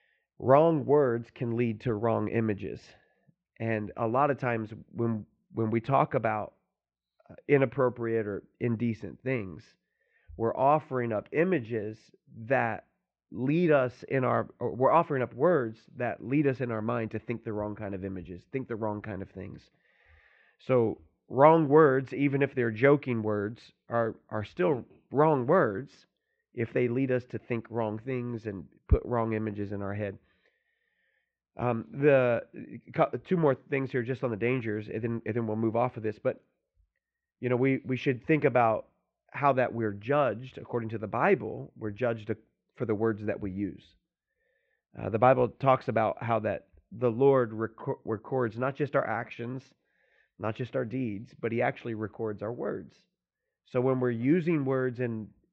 wrong words can lead to wrong images, and a lot of times when when we talk about inappropriate or indecent things we're offering up images that lead us in our or we're offering up words that lead us in our mind to think the wrong kind of images think the wrong kind of things so wrong words even if they're joking words are are still wrong words if they lead us to think wrong things and put wrong images in our head um the two more things here just on the dangers and then and then we'll move off of this but you know we we should think about how that we're judged according to the Bible, we're judged for the words that we use. Uh, the Bible talks about how that the Lord reco- records not just our actions, not just our deeds, but He actually records our words. So when we're using words in